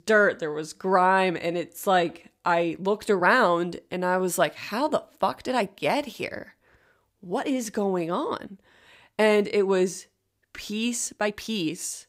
dirt. There was grime. And it's like, I looked around and I was like, how the fuck did I get here? What is going on? And it was piece by piece